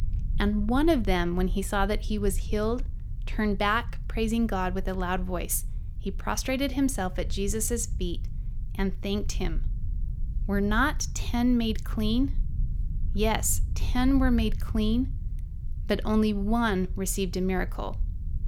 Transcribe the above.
and one of them, when he saw that he was healed, turned back, praising God with a loud voice. He prostrated himself at Jesus' feet. And thanked him. Were not ten made clean? Yes, ten were made clean, but only one received a miracle.